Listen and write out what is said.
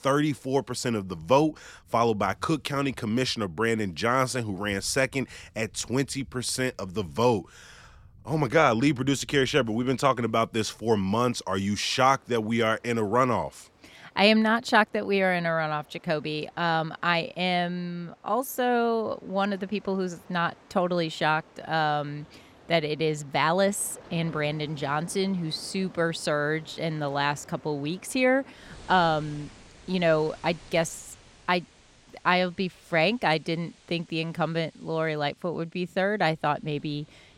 34% of the vote, followed by Cook County Commissioner Brandon Johnson, who ran second at 20% of the vote. Oh my God, lead producer Carrie Shepard, we've been talking about this for months. Are you shocked that we are in a runoff? I am not shocked that we are in a runoff, Jacoby. Um, I am also one of the people who's not totally shocked um, that it is Vallis and Brandon Johnson who super surged in the last couple of weeks here. Um, you know, I guess. I'll be frank. I didn't think the incumbent Lori Lightfoot would be third. I thought maybe